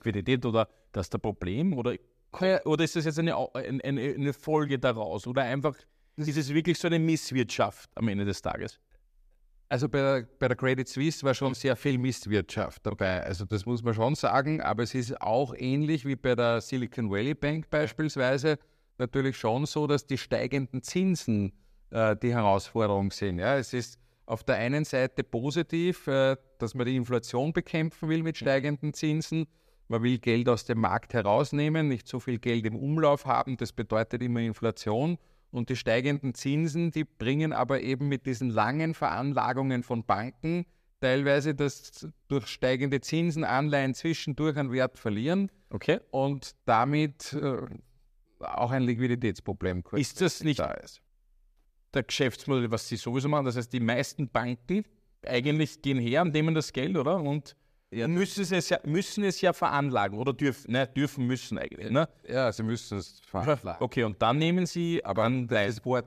oder das ist ein Problem? Oder? oder ist das jetzt eine, eine Folge daraus? Oder einfach ist es wirklich so eine Misswirtschaft am Ende des Tages. Also bei der, bei der Credit Suisse war schon sehr viel Misswirtschaft dabei. Also das muss man schon sagen. Aber es ist auch ähnlich wie bei der Silicon Valley Bank beispielsweise, natürlich schon so, dass die steigenden Zinsen äh, die Herausforderung sind. Ja, es ist auf der einen Seite positiv, äh, dass man die Inflation bekämpfen will mit steigenden Zinsen. Man will Geld aus dem Markt herausnehmen, nicht so viel Geld im Umlauf haben. Das bedeutet immer Inflation. Und die steigenden Zinsen, die bringen aber eben mit diesen langen Veranlagungen von Banken teilweise dass durch steigende Zinsen Anleihen zwischendurch an Wert verlieren. Okay. Und damit auch ein Liquiditätsproblem. Kurz ist das nicht, da nicht ist. der Geschäftsmodell, was Sie sowieso machen? Das heißt, die meisten Banken eigentlich gehen her und nehmen das Geld, oder? Und ja. Müssen Sie es ja, müssen es ja veranlagen oder dürfen nein, dürfen müssen, eigentlich? Na, ja, Sie müssen es veranlagen. Okay, und dann nehmen Sie aber ist es